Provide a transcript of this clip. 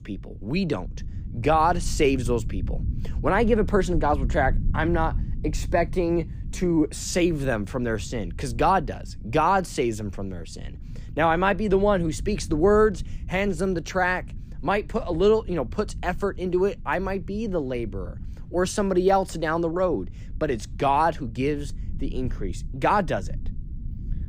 people we don't God saves those people. When I give a person a gospel track, I'm not expecting to save them from their sin because God does. God saves them from their sin. Now, I might be the one who speaks the words, hands them the track, might put a little, you know, puts effort into it. I might be the laborer or somebody else down the road, but it's God who gives the increase. God does it.